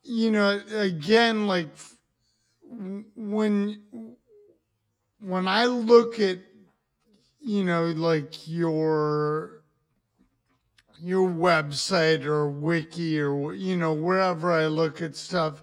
you know, again, like, when, when i look at you know like your your website or wiki or you know wherever i look at stuff